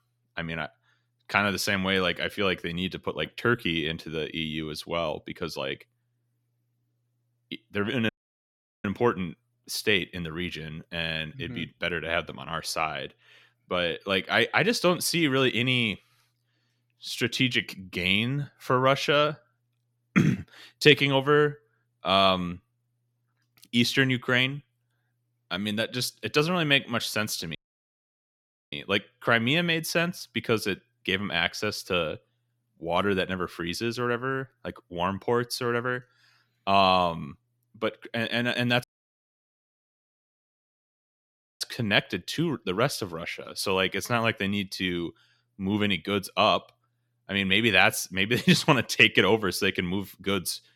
I mean, I, kind of the same way, like, I feel like they need to put like Turkey into the EU as well, because like they're in an important state in the region and mm-hmm. it'd be better to have them on our side. But like, I, I just don't see really any strategic gain for Russia. taking over um eastern ukraine i mean that just it doesn't really make much sense to me like crimea made sense because it gave them access to water that never freezes or whatever like warm ports or whatever um but and and, and that's connected to the rest of russia so like it's not like they need to move any goods up i mean maybe that's maybe they just want to take it over so they can move goods